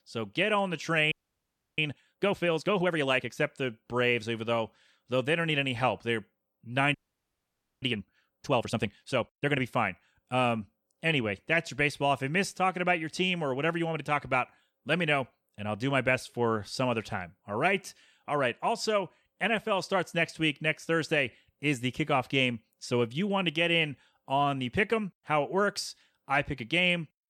So get on the train. Go Phils, go whoever you like, except the Braves, even though though they don't need any help. They're 90 and 12 or something. So they're gonna be fine. Um, anyway, that's your baseball. If you miss talking about your team or whatever you want me to talk about, let me know, and I'll do my best for some other time. All right, all right. Also, NFL starts next week. Next Thursday is the kickoff game. So if you want to get in on the pick'em, how it works, I pick a game